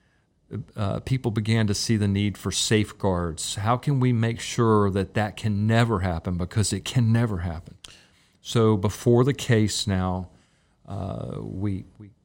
uh, people began to see the need for safeguards. How can we make sure that that can never happen? Because it can never happen. So, before the case, now uh, we, we